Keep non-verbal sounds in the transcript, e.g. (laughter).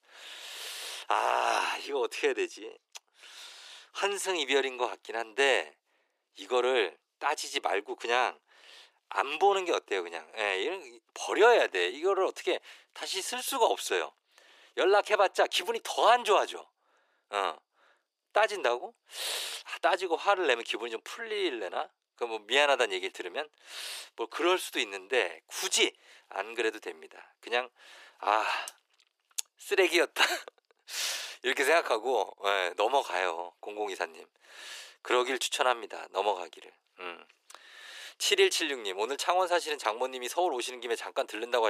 아, 이거 어떻게 해야 되지? 환승이별인 것 같긴 한데, 이거를 따지지 말고 그냥 안 보는 게 어때요, 그냥. 이런 예, 버려야 돼. 이거를 어떻게 다시 쓸 수가 없어요. 연락해 봤자 기분이 더안 좋아져. 어. 따진다고? 따지고 화를 내면 기분이 좀 풀릴래나? 그뭐 미안하다는 얘기를 들으면 뭐 그럴 수도 있는데 굳이 안 그래도 됩니다. 그냥 아, 쓰레기였다. (laughs) 이렇게 생각하고 예, 넘어가요. 공공 이사님. 그러길 추천합니다. 넘어가기를. 음. 7176님, 오늘 창원사시는 장모님이 서울 오시는 김에 잠깐 들른다고